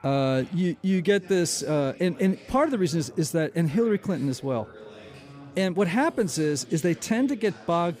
you, you get this, uh, and, and part of the reason is, is that, and Hillary Clinton as well. And what happens is, is they tend to get